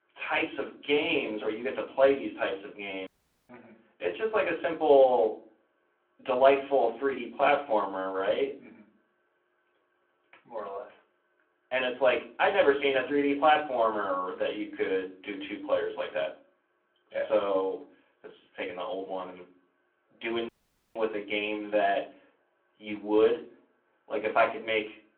types of games or you get to play these types of games. Mm-hmm. It's just like a simple delightful 3D platformer, right? Mm-hmm. More or less. And it's like I'd never seen a 3D platformer that you could do two players like that. Yeah. So it's just taking the old one and doing with a game that you would like if I could make